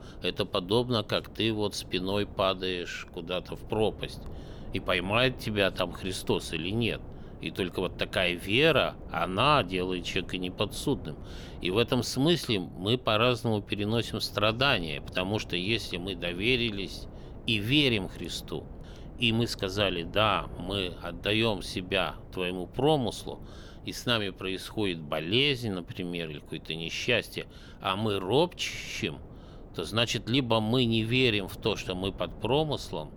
это подобно, как ты вот спиной падаешь куда-то в пропасть и поймает тебя там Христос или нет. И только вот такая вера, она делает человека неподсудным. И в этом смысле мы по-разному переносим страдания, потому что если мы доверились и верим Христу, и мы сказали, да, мы отдаем себя Твоему промыслу, и с нами происходит болезнь, например, или какое-то несчастье, а мы робчищем, то значит либо мы не верим в то, что мы под промыслом,